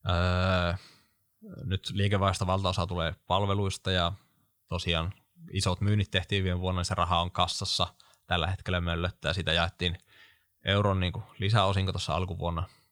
Öö, nyt liikevaihto valtaosaa tulee palveluista ja Tosiaan isot myynnit tehtiin viime vuonna, niin se raha on kassassa tällä hetkellä möllöttä, ja sitä jaettiin euron lisäosinko tuossa alkuvuonna